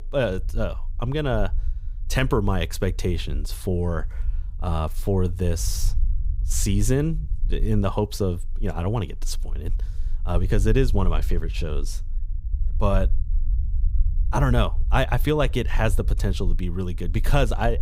Uh, uh, I'm gonna temper my expectations for uh, for this season in the hopes of you know. I don't want to get disappointed uh because it is one of my favorite shows, but. I don't know. I, I feel like it has the potential to be really good because